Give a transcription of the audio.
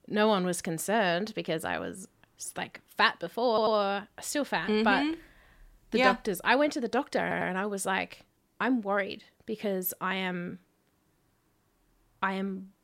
No one was concerned because I was like fat before, still fat. Mm -hmm. But the doctors, I went to the doctor and I was like, I'm worried. Because I am I am